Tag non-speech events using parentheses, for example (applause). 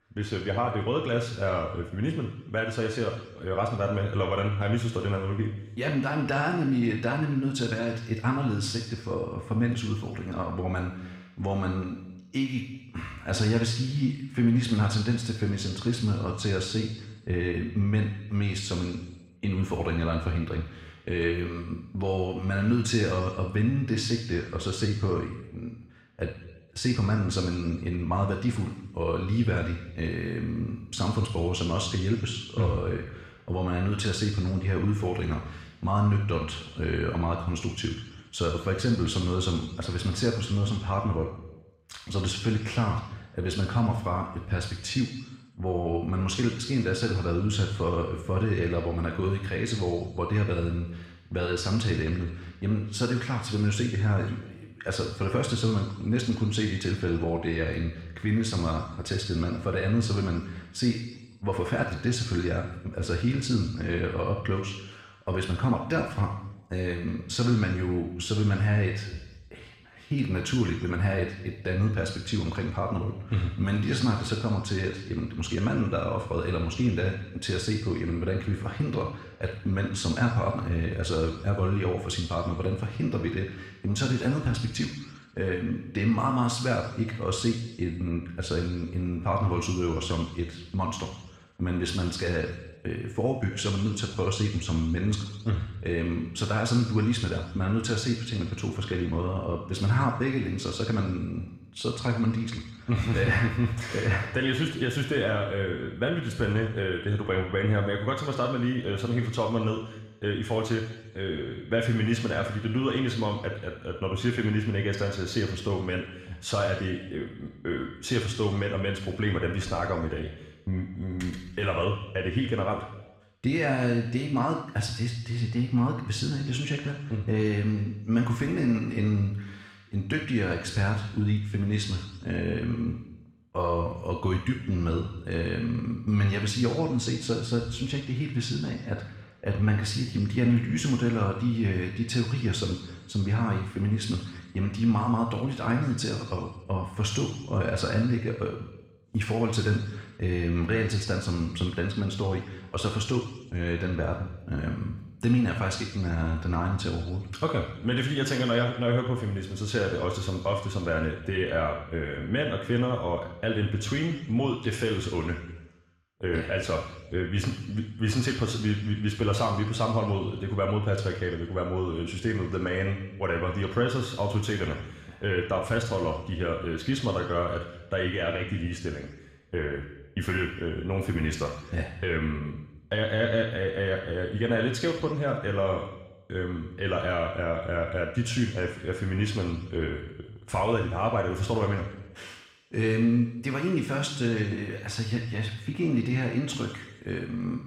Hvis vi har det røde glas, af øh, feminismen. Hvad er det så, jeg ser resten af verden med? Eller hvordan har jeg misforstået den analogi? Jamen der, der, er nemlig, der er nemlig nødt til at være et, et anderledes sigte for, for mænds udfordringer, hvor man, hvor man ikke. Altså jeg vil sige, at feminismen har tendens til femicentrisme og til at se øh, mænd mest som en. En udfordring eller en forhindring, øh, hvor man er nødt til at, at vende det sigte og så se på, at se på manden som en, en meget værdifuld og ligeværdig øh, samfundsborger, som også skal hjælpes, og, øh, og hvor man er nødt til at se på nogle af de her udfordringer meget nøgndigt øh, og meget konstruktivt. Så for eksempel, sådan noget som, altså hvis man ser på sådan noget som partnervold, så er det selvfølgelig klart, at hvis man kommer fra et perspektiv, hvor man måske endda selv har været udsat for, for det eller hvor man har gået i kredse, hvor, hvor det har været, en, været et samtaleemne. Jamen så er det jo klart, så vil man jo se det her. Altså for det første så vil man næsten kun se de tilfælde, hvor det er en kvinde, som er, har tæsket en mand, og for det andet så vil man se hvor forfærdeligt det selvfølgelig er. Altså hele tiden øh, og up close. Og hvis man kommer derfra, øh, så vil man jo så vil man have et Helt naturligt vil man have et et andet perspektiv omkring partnervold, mm-hmm. men lige så snart det så kommer til, at jamen det måske er manden der er offret eller måske en til at se på, jamen, hvordan kan vi forhindre, at mænd som er partner øh, altså, er voldelige over for sin partner, hvordan forhindrer vi det? Jamen så er det et andet perspektiv. Øh, det er meget meget svært ikke at se en altså en, en partnervoldsudøver som et monster, men hvis man skal forebygge, så er man nødt til at prøve at se dem som mennesker. Mm. Øhm, så der er sådan en dualisme der. Man er nødt til at se på tingene på to forskellige måder, og hvis man har begge linser, så kan man så trækker man diesel. (laughs) Dan, jeg synes, jeg synes, det er øh, vanvittigt spændende, øh, det her, du bringer på banen her, men jeg kunne godt tænke mig at starte med lige øh, sådan helt fra toppen og ned øh, i forhold til, øh, hvad feminismen er, fordi det lyder egentlig som om, at, at, at når du siger, at feminismen ikke er i stand til at se og forstå mænd, så er det øh, øh, se og forstå mænd og mænds problemer, dem vi snakker om i dag. Mm, eller hvad? Er det helt generelt? Det er, det, er meget, altså det, det, det er ikke meget ved siden af, det synes jeg ikke, det er. Mm. Æ, man kunne finde en... en en dygtigere ekspert ud i feminisme øhm, og, og gå i dybden med. Men jeg vil sige, at overordnet set, så, så synes jeg ikke, det er helt ved siden af, at, at man kan sige, at jamen, de analysemodeller og de, de teorier, som, som vi har i feminismen, jamen de er meget, meget dårligt egnede til at, at forstå og at, at anlægge at, at i forhold til den øhm, realtilstand, som, som danske står i, og så forstå øh, den verden. Øh, det mener jeg faktisk ikke, den er den egnet til overhovedet. Okay, men det er fordi, jeg tænker, når jeg når jeg hører på feminisme, så ser jeg det også det som ofte som værende. Det er øh, mænd og kvinder og alt in between mod det fælles onde. Yeah. Øh, altså, øh, vi, vi, vi vi spiller sammen, vi er på samme hold mod, det kunne være mod patriarkatet det kunne være mod øh, systemet, the man, whatever, the oppressors, autoriteterne, øh, der fastholder de her øh, skismer, der gør, at der ikke er rigtig ligestilling øh, ifølge øh, nogle feminister. Yeah. Øhm, er, er, er, er, er, er, igen, er jeg lidt skævt på den her, eller øhm, eller er, er, er, er dit syn af f- er feminismen øh, farvet af dit arbejde, eller forstår du, hvad jeg mener? Øhm, det var egentlig først... Øh, altså, jeg, jeg fik egentlig det her indtryk,